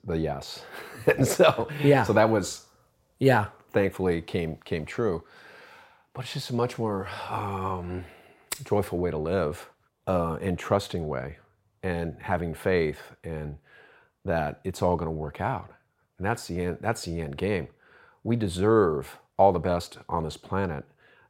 the yes. and so, yeah. so that was Yeah. Thankfully, came came true, but it's just a much more um, joyful way to live, uh, and trusting way, and having faith, and that it's all going to work out. And that's the end. That's the end game. We deserve all the best on this planet,